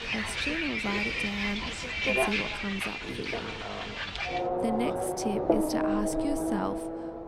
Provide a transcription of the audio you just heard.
question or write it down and see what comes up for you. The next tip is to ask yourself,